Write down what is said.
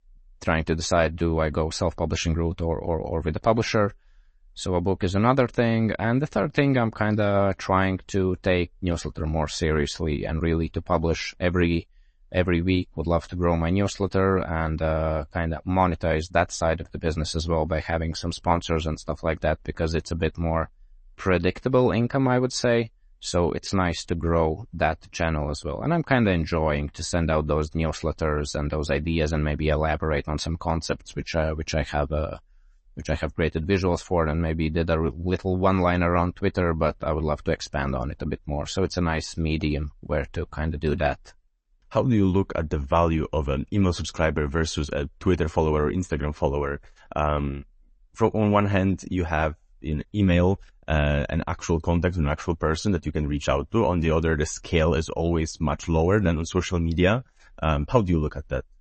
trying to decide do i go self-publishing route or, or, or with a publisher so a book is another thing and the third thing i'm kind of trying to take newsletter more seriously and really to publish every every week would love to grow my newsletter and uh, kind of monetize that side of the business as well by having some sponsors and stuff like that because it's a bit more predictable income i would say so it's nice to grow that channel as well and i'm kind of enjoying to send out those newsletters and those ideas and maybe elaborate on some concepts which i which i have a, which i have created visuals for and maybe did a little one liner on twitter but i would love to expand on it a bit more so it's a nice medium where to kind of do that how do you look at the value of an email subscriber versus a twitter follower or instagram follower um for, on one hand you have in email uh, an actual contact, an actual person that you can reach out to. on the other, the scale is always much lower than on social media. Um, how do you look at that